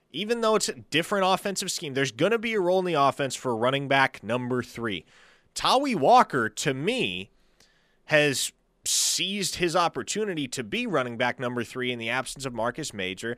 even though it's a different offensive scheme. There's going to be a role in the offense for running back number three. Tawi Walker, to me, has seized his opportunity to be running back number 3 in the absence of Marcus Major